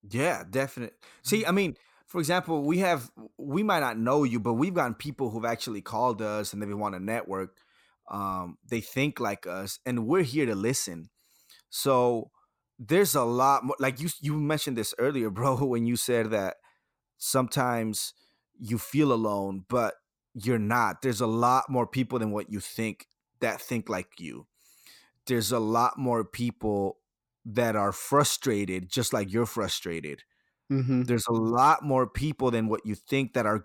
Yeah, definitely. See, I mean, for example we have we might not know you but we've gotten people who've actually called us and they want to network um, they think like us and we're here to listen so there's a lot more like you you mentioned this earlier bro when you said that sometimes you feel alone but you're not there's a lot more people than what you think that think like you there's a lot more people that are frustrated just like you're frustrated Mm-hmm. There's a lot more people than what you think that are